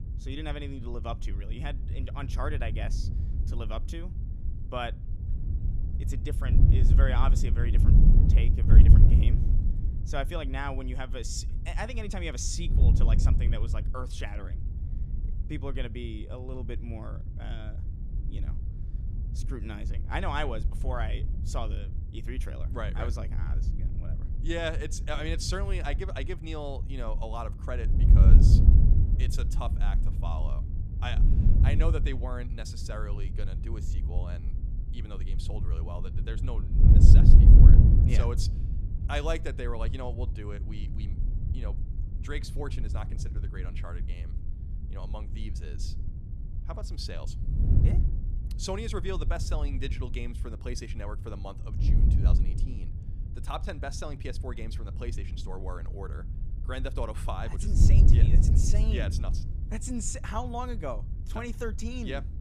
so you didn't have anything to live up to, really. You had Uncharted, I guess, to live up to, but it's a different, is very obviously a very different take, a very different game. So I feel like now when you have a, I think anytime you have a sequel to like something that was like earth shattering, people are gonna be a little bit more, uh, you know, scrutinizing. I know I was before I saw the E three trailer. Right, right. I was like, ah, this is gonna, whatever. Yeah, it's. I mean, it's certainly. I give. I give Neil, you know, a lot of credit because it's a tough act to follow. I. I know that they weren't necessarily gonna do a sequel, and even though the game sold really well, that there's no necessity for it. Yeah. So it's. I like that they were like, you know what? We'll do it. We, we, you know, Drake's Fortune is not considered the great Uncharted game, you know, among thieves is. How about some sales? Yeah. Sony has revealed the best-selling digital games from the PlayStation Network for the month of June 2018. The top 10 best-selling PS4 games from the PlayStation Store were in order. Grand Theft Auto 5. Which That's is, insane to yeah. me. That's insane. Yeah, it's nuts. That's insane. How long ago? 2013. Yeah.